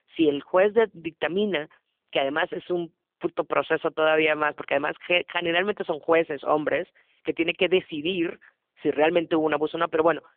Si el juez de dictamina, que además es un puto proceso todavía más, porque además generalmente son jueces, hombres, que tienen que decidir si realmente hubo un abuso o no, pero bueno,